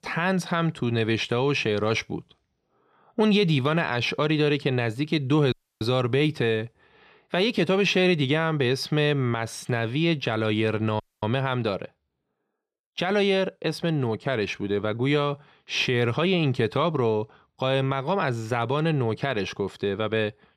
تنز هم تو نوشته و شعراش بود. اون یه دیوان اشعاری داره که نزدیک دو هزار بیته و یه کتاب شعر دیگه هم به اسم مصنوی جلایر نامه هم داره. جلایر اسم نوکرش بوده و گویا شعرهای این کتاب رو قایم مقام از زبان نوکرش گفته و به